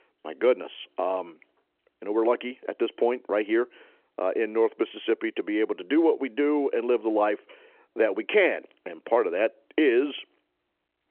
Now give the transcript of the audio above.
my goodness um you know we're lucky at this point right here uh, in north mississippi to be able to do what we do and live the life that we can and part of that is